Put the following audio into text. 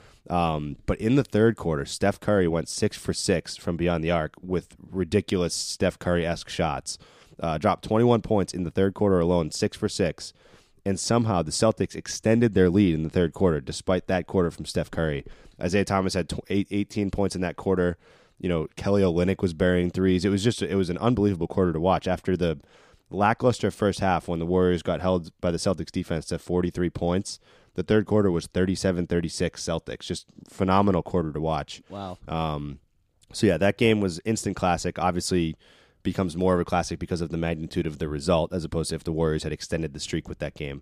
um but in the third quarter steph curry went six for six from beyond the arc with ridiculous steph curry-esque shots uh dropped 21 points in the third quarter alone six for six and somehow the celtics extended their lead in the third quarter despite that quarter from steph curry isaiah thomas had 18 points in that quarter you know kelly olinick was burying threes it was just it was an unbelievable quarter to watch after the lackluster first half when the warriors got held by the celtics defense to 43 points the third quarter was 37-36 celtics just phenomenal quarter to watch wow um, so yeah that game was instant classic obviously becomes more of a classic because of the magnitude of the result as opposed to if the Warriors had extended the streak with that game